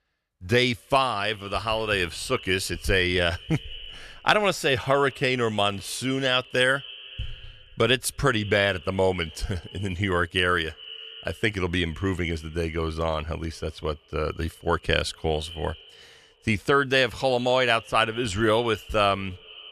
Day five of the holiday of Sukkot. It's a, uh, I don't want to say hurricane or monsoon out there, but it's pretty bad at the moment in the New York area. I think it'll be improving as the day goes on. At least that's what uh, the forecast calls for. The third day of Holomoid outside of Israel with um,